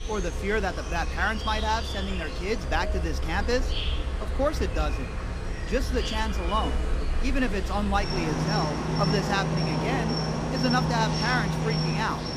or the fear that the, that parents might have sending their kids back to this campus? Of course it doesn't. Just the chance alone, even if it's unlikely as hell of this happening again, is enough to have parents freaking out